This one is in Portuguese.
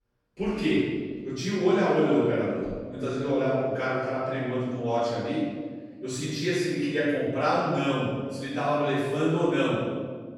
Por quê? Eu tinha o olho a olho do operador. Muitas vezes eu olhava para o cara, o cara pregoando com o lote ali, eu sentia se ele queria comprar ou não, se ele estava blefando ou não